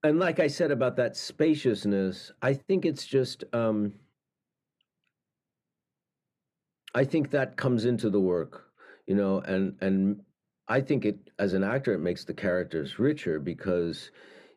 and like I said about that spaciousness, I think it's just um, I think that comes into the work, you know, and and I think it as an actor it makes the characters richer because